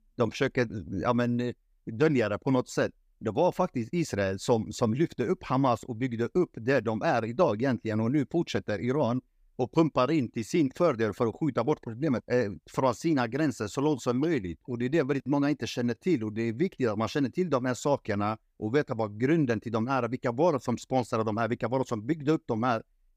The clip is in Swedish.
De försöker... Ja, men, döljare på något sätt. Det var faktiskt Israel som, som lyfte upp Hamas och byggde upp det de är idag egentligen och nu fortsätter Iran och pumpar in till sin fördel för att skjuta bort problemet eh, från sina gränser så långt som möjligt. Och det är det väldigt många inte känner till och det är viktigt att man känner till de här sakerna och veta vad grunden till dem är. Vilka var det som sponsrade de här? Vilka var det som byggde upp dem här?